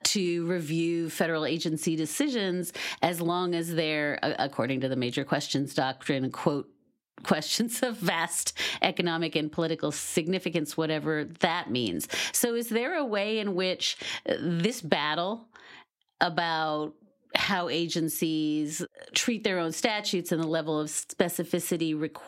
to review federal agency decisions as long as they're, according to the major questions doctrine, quote, questions of vast economic and political significance, whatever that means. So is there a way in which this battle about how agencies treat their own statutes and the level of specificity